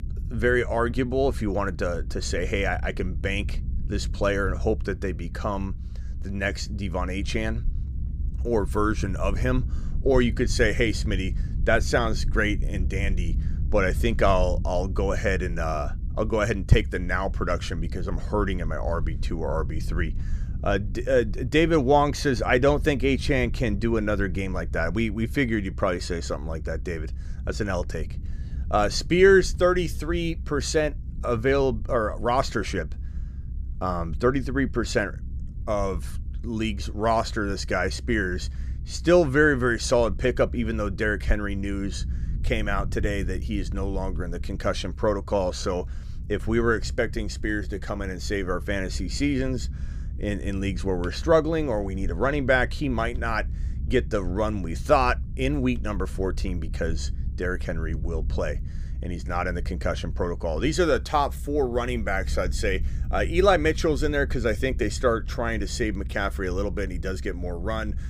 very arguable if you wanted to to say, hey, I, I can bank this player and hope that they become the next Devon Achan or version of him. Or you could say, Hey Smitty, that sounds great and dandy, but I think I'll I'll go ahead and uh, I'll go ahead and take the now production because I'm hurting in my RB two or RB three uh, D- uh, David Wong says, "I don't think A Chan can do another game like that." We we figured you'd probably say something like that, David. That's an L take. Uh, Spears, thirty three percent available or rostership, thirty three percent of league's roster. This guy Spears still very very solid pickup. Even though Derek Henry news came out today that he is no longer in the concussion protocol, so if we were expecting Spears to come in and save our fantasy seasons. In, in leagues where we're struggling or we need a running back. He might not get the run we thought in week number 14 because Derrick Henry will play and he's not in the concussion protocol. These are the top four running backs I'd say. Uh, Eli Mitchell's in there because I think they start trying to save McCaffrey a little bit and he does get more run.